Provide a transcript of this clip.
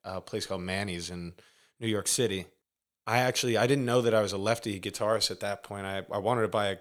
a place called Manny's in New York City. I actually I didn't know that I was a lefty guitarist at that point. I, I wanted to buy a